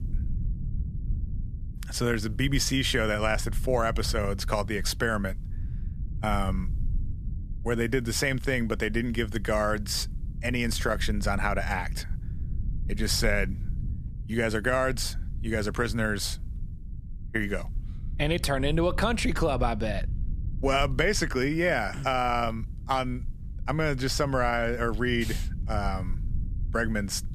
So there's a BBC show that lasted four episodes called The Experiment. Um, where they did the same thing, but they didn't give the guards any instructions on how to act. It just said, you guys are guards. You guys are prisoners. Here you go. And it turned into a country club, I bet. Well, basically, yeah. Um, on, I'm going to just summarize or read um, Bregman's